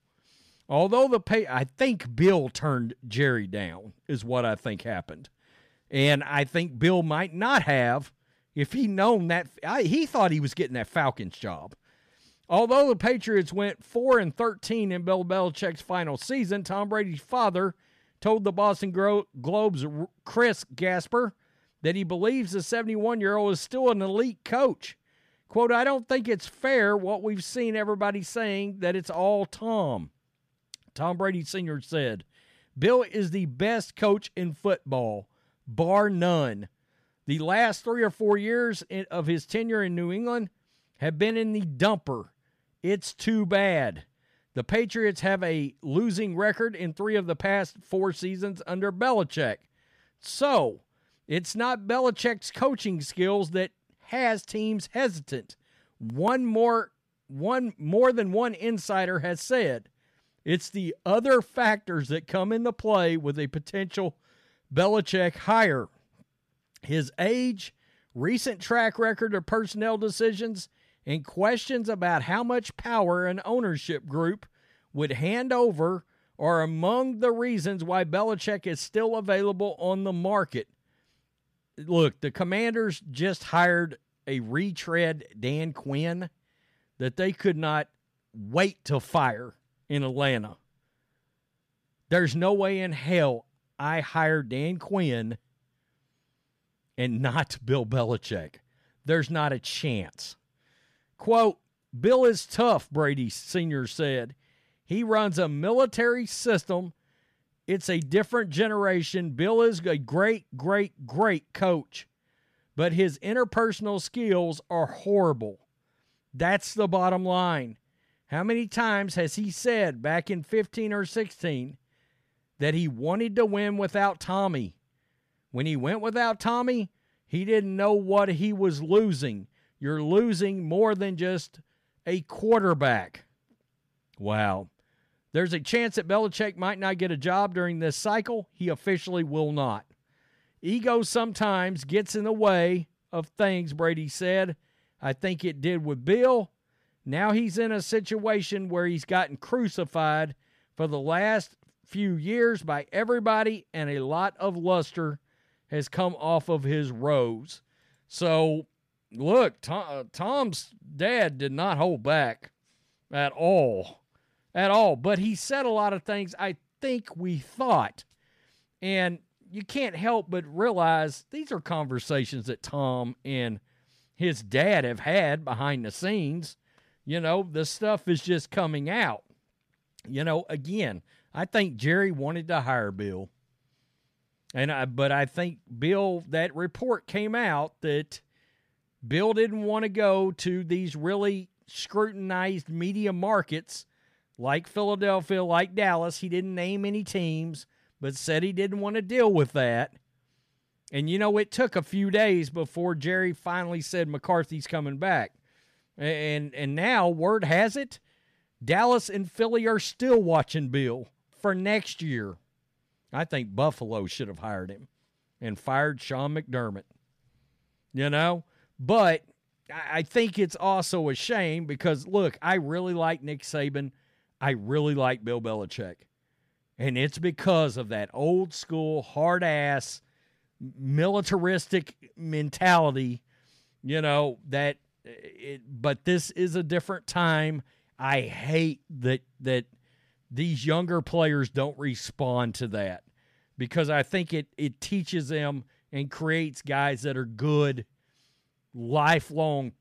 although the pay i think bill turned jerry down is what i think happened and i think bill might not have if he known that I, he thought he was getting that falcons job Although the Patriots went four and thirteen in Bill Belichick's final season, Tom Brady's father told the Boston Globe's Chris Gasper that he believes the 71 year old is still an elite coach. "Quote: I don't think it's fair what we've seen everybody saying that it's all Tom," Tom Brady Sr. said. "Bill is the best coach in football, bar none. The last three or four years of his tenure in New England have been in the dumper." It's too bad the Patriots have a losing record in three of the past four seasons under Belichick. So it's not Belichick's coaching skills that has teams hesitant. One more, one, more than one insider has said, it's the other factors that come into play with a potential Belichick hire: his age, recent track record of personnel decisions. And questions about how much power an ownership group would hand over are among the reasons why Belichick is still available on the market. Look, the commanders just hired a retread Dan Quinn that they could not wait to fire in Atlanta. There's no way in hell I hired Dan Quinn and not Bill Belichick. There's not a chance. Quote, Bill is tough, Brady Sr. said. He runs a military system. It's a different generation. Bill is a great, great, great coach, but his interpersonal skills are horrible. That's the bottom line. How many times has he said back in 15 or 16 that he wanted to win without Tommy? When he went without Tommy, he didn't know what he was losing. You're losing more than just a quarterback. Wow. There's a chance that Belichick might not get a job during this cycle. He officially will not. Ego sometimes gets in the way of things, Brady said. I think it did with Bill. Now he's in a situation where he's gotten crucified for the last few years by everybody, and a lot of luster has come off of his rose. So. Look, Tom, Tom's dad did not hold back at all. At all, but he said a lot of things I think we thought. And you can't help but realize these are conversations that Tom and his dad have had behind the scenes. You know, the stuff is just coming out. You know, again, I think Jerry wanted to hire Bill. And I but I think Bill that report came out that Bill didn't want to go to these really scrutinized media markets like Philadelphia, like Dallas. He didn't name any teams, but said he didn't want to deal with that. And, you know, it took a few days before Jerry finally said McCarthy's coming back. And, and now, word has it, Dallas and Philly are still watching Bill for next year. I think Buffalo should have hired him and fired Sean McDermott. You know? But I think it's also a shame because, look, I really like Nick Saban. I really like Bill Belichick. And it's because of that old school, hard ass, militaristic mentality, you know, that. It, but this is a different time. I hate that, that these younger players don't respond to that because I think it, it teaches them and creates guys that are good lifelong